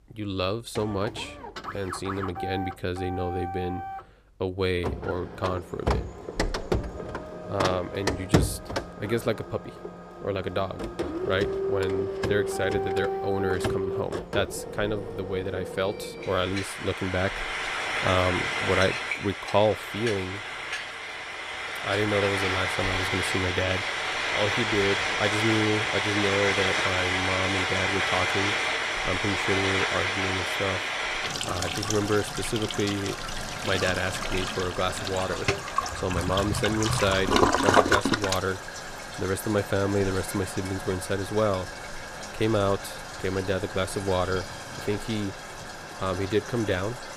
you love so much and seeing them again because they know they've been away or gone for a bit. Um, and you just, I guess, like a puppy or like a dog, right? When they're excited that their owner is coming home. That's kind of the way that I felt, or at least looking back, um, what I recall feeling. I didn't know that was the last time I was going to see my dad. All he did, I just knew. I just know that my mom and dad were talking. I'm pretty sure they were arguing and stuff. Uh, I just remember specifically, my dad asked me for a glass of water. So my mom sent me inside, grabbed a glass of water. The rest of my family, the rest of my siblings were inside as well. Came out, gave my dad the glass of water. I think he, um, he did come down